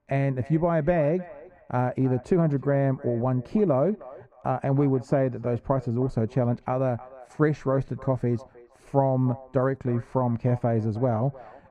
And if you buy a bag, uh, either 200 gram or one kilo, uh, and we would say that those prices also challenge other fresh roasted coffees from directly from cafes as well.